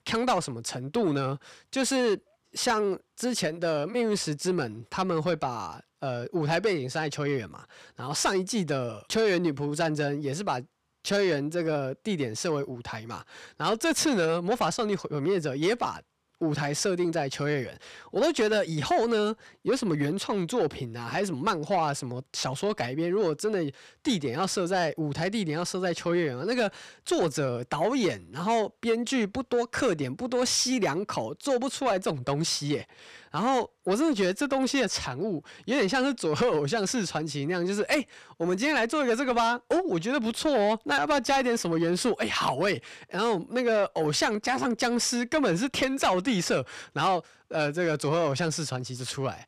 坑到什么程度呢？就是。像之前的《命运石之门》，他们会把呃舞台背景上在秋叶原嘛，然后上一季的《秋叶原女仆战争》也是把秋叶原这个地点设为舞台嘛，然后这次呢，《魔法少女毁灭者》也把。舞台设定在秋叶原，我都觉得以后呢，有什么原创作品啊，还有什么漫画、啊、什么小说改编，如果真的地点要设在舞台，地点要设在秋叶原啊，那个作者、导演，然后编剧不多刻点，不多吸两口，做不出来这种东西耶、欸。然后我真的觉得这东西的产物有点像是佐贺偶像式传奇那样，就是诶、欸，我们今天来做一个这个吧。哦，我觉得不错哦。那要不要加一点什么元素？诶、欸，好诶、欸，然后那个偶像加上僵尸，根本是天造地设。然后。呃，这个组合偶像式传奇就出来